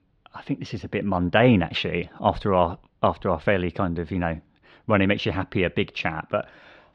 i think this is a bit mundane actually after our after our fairly kind of you know running makes you happy a big chat but